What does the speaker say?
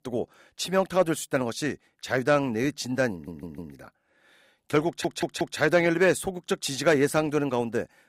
치명타가 될수 있다는 것이 자유당 내의 진단입니다. 결국 자유당 연립의 소극적 지지가 예상되는 가운데